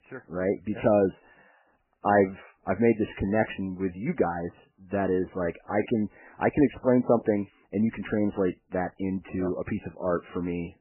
Sure. Right? Because yeah. I've I've made this connection with you guys. That is like I can I can explain something, and you can translate that into yeah. a piece of art for me